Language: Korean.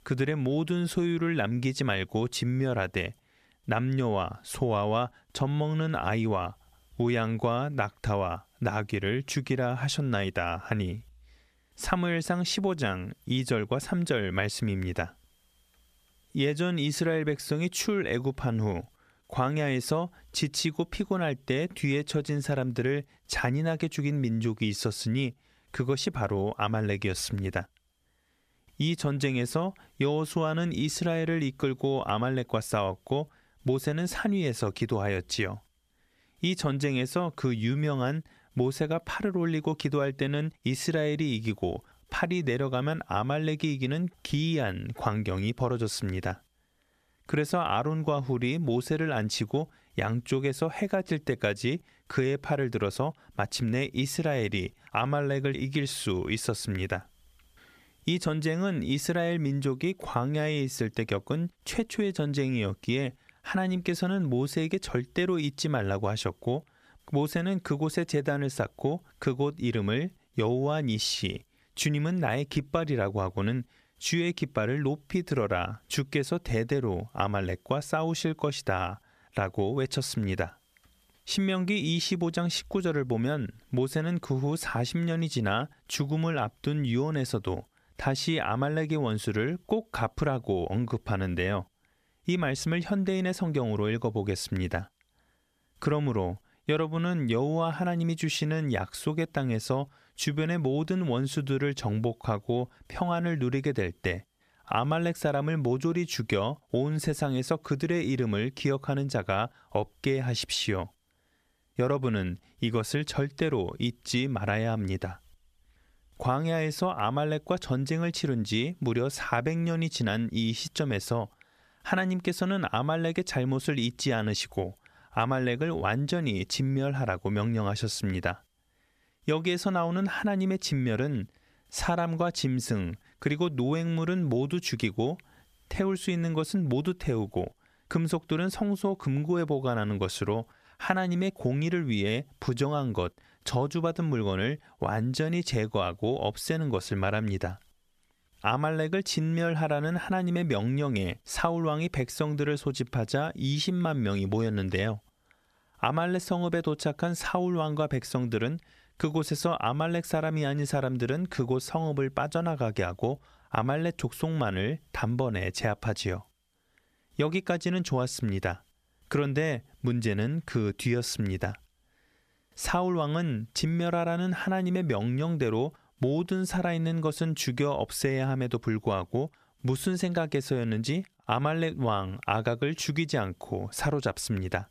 그들의 모든 소유를 남기지 말고 진멸하되 남녀와 소아와 젖먹는 아이와 우양과 낙타와 나귀를 죽이라 하셨나이다 하니 사무엘상 15장 2절과 3절 말씀입니다. 예전 이스라엘 백성이 출 애굽한 후 광야에서 지치고 피곤할 때 뒤에 처진 사람들을 잔인하게 죽인 민족이 있었으니 그것이 바로 아말렉이었습니다. 이 전쟁에서 여호수아는 이스라엘을 이끌고 아말렉과 싸웠고 모세는 산 위에서 기도하였지요. 이 전쟁에서 그 유명한 모세가 팔을 올리고 기도할 때는 이스라엘이 이기고 팔이 내려가면 아말렉이 이기는 기이한 광경이 벌어졌습니다. 그래서 아론과 훌이 모세를 앉히고 양쪽에서 해가 질 때까지 그의 팔을 들어서 마침내 이스라엘이 아말렉을 이길 수 있었습니다. 이 전쟁은 이스라엘 민족이 광야에 있을 때 겪은 최초의 전쟁이었기에 하나님께서는 모세에게 절대로 잊지 말라고 하셨고, 모세는 그곳에 제단을 쌓고 그곳 이름을 여호와니시, 주님은 나의 깃발이라고 하고는 주의 깃발을 높이 들어라, 주께서 대대로 아말렉과 싸우실 것이다라고 외쳤습니다. 신명기 25장 19절을 보면 모세는 그후 40년이 지나 죽음을 앞둔 유언에서도 다시 아말렉의 원수를 꼭 갚으라고 언급하는데요. 이 말씀을 현대인의 성경으로 읽어 보겠습니다. 그러므로 여러분은 여호와 하나님이 주시는 약속의 땅에서 주변의 모든 원수들을 정복하고 평안을 누리게 될때 아말렉 사람을 모조리 죽여 온 세상에서 그들의 이름을 기억하는 자가 없게 하십시오. 여러분은 이것을 절대로 잊지 말아야 합니다. 광야에서 아말렉과 전쟁을 치른 지 무려 400년이 지난 이 시점에서 하나님께서는 아말렉의 잘못을 잊지 않으시고 아말렉을 완전히 진멸하라고 명령하셨습니다. 여기에서 나오는 하나님의 진멸은 사람과 짐승 그리고 노획물은 모두 죽이고 태울 수 있는 것은 모두 태우고 금속들은 성소금고에 보관하는 것으로 하나님의 공의를 위해 부정한 것, 저주받은 물건을 완전히 제거하고 없애는 것을 말합니다. 아말렉을 진멸하라는 하나님의 명령에 사울 왕이 백성들을 소집하자 20만 명이 모였는데요. 아말렉 성읍에 도착한 사울 왕과 백성들은 그곳에서 아말렉 사람이 아닌 사람들은 그곳 성읍을 빠져나가게 하고 아말렉 족속만을 단번에 제압하지요. 여기까지는 좋았습니다. 그런데 문제는 그 뒤였습니다. 사울 왕은 진멸하라는 하나님의 명령대로 모든 살아있는 것은 죽여 없애야 함에도 불구하고 무슨 생각에서였는지 아말렉 왕 아각을 죽이지 않고 사로잡습니다.